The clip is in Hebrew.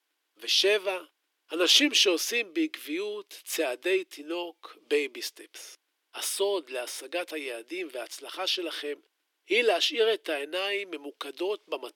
ושבע, אנשים שעושים בעקביות צעדי תינוק, בייבי סטפס. הסוד להשגת היעדים וההצלחה שלכם היא להשאיר את העיניים ממוקדות